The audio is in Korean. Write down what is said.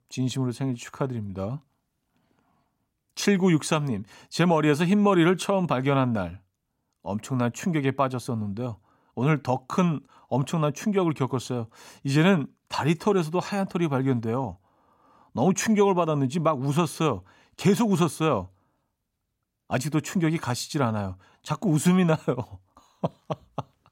진심으로 생일 축하드립니다. 7 9 6 3님제 머리에서 흰 머리를 처음 발견한 날 엄청난 충격에 빠졌었는데요. 오늘 더큰 엄청난 충격을 겪었어요. 이제는 다리털에서도 하얀털이 발견돼요. 너무 충격을 받았는지 막 웃었어요. 계속 웃었어요. 아직도 충격이 가시질 않아요. 자꾸 웃음이 나요.